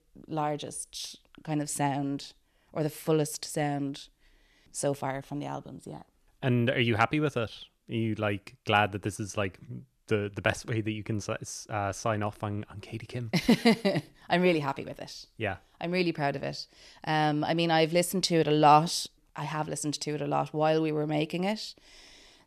largest kind of sound or the fullest sound so far from the albums yet and are you happy with it are you like glad that this is like the the best way that you can uh, sign off on, on katie kim i'm really happy with it yeah i'm really proud of it um i mean i've listened to it a lot i have listened to it a lot while we were making it